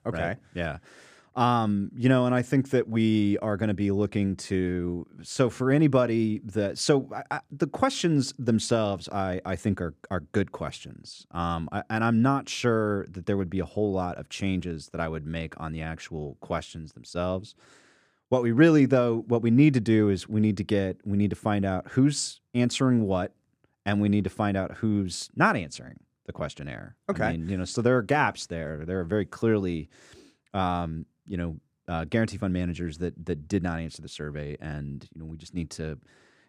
OK. Right. Yeah. Um, you know, and I think that we are going to be looking to. So, for anybody that, so I, I, the questions themselves, I, I think are are good questions. Um, I, and I'm not sure that there would be a whole lot of changes that I would make on the actual questions themselves. What we really, though, what we need to do is we need to get we need to find out who's answering what, and we need to find out who's not answering the questionnaire. Okay, I mean, you know, so there are gaps there. There are very clearly. Um, you know, uh, guarantee fund managers that, that did not answer the survey. And, you know, we just need to,